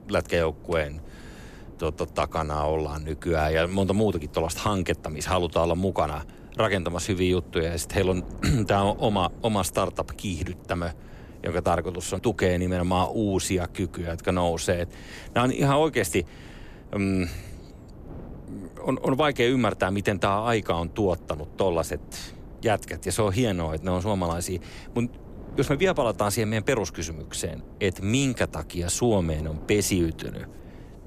lätkäjoukkueen totta, takana ollaan nykyään ja monta muutakin tuollaista hanketta, missä halutaan olla mukana – rakentamassa hyviä juttuja, ja sitten heillä on tämä on oma, oma startup-kiihdyttämö, – jonka tarkoitus on tukea nimenomaan uusia kykyjä, jotka nousee. Nämä on ihan oikeasti, mm, on, on vaikea ymmärtää, miten tämä aika on tuottanut – tällaiset jätkät, ja se on hienoa, että ne on suomalaisia. Mutta jos me vielä palataan siihen meidän peruskysymykseen, että minkä takia Suomeen – on pesiytynyt